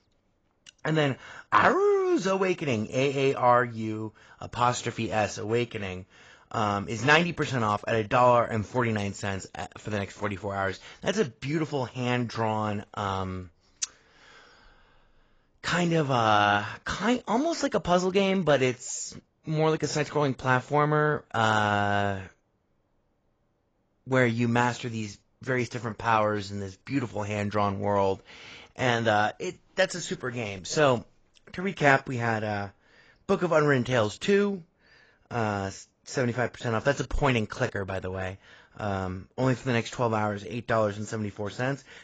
And then Aru's Awakening A A R U apostrophe S Awakening um is 90% off at $1.49 for the next 44 hours. That's a beautiful hand-drawn um kind of a uh, kind almost like a puzzle game but it's more like a side scrolling platformer uh where you master these various different powers in this beautiful hand drawn world. And uh, it that's a super game. So, to recap, we had a uh, Book of Unwritten Tales 2, uh, 75% off. That's a point and clicker, by the way. Um, only for the next 12 hours,